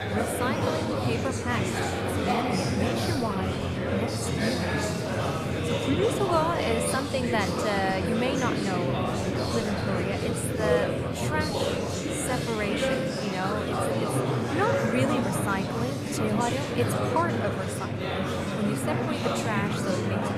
recycling paper packs expanding it nationwide next year. So 분리수거 is something that uh, you may not know if you don't live in Korea. It's the trash Separation, you know, it's it's not really recycling. 재활용, it's part of recycling when you separate the trash, so it makes